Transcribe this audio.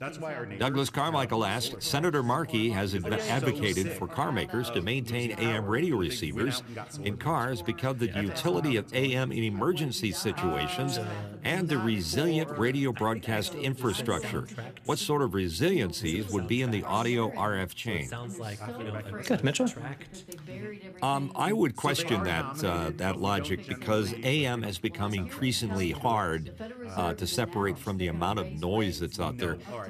douglas carmichael asked senator markey has adv- advocated for carmakers to maintain am radio receivers in cars because of the utility of am in emergency situations and the resilient radio broadcast infrastructure what sort of resiliencies would be in the audio rf chain good mitchell um, i would question that, uh, that logic because am has become increasingly hard uh, to separate from the amount of noise that's out there.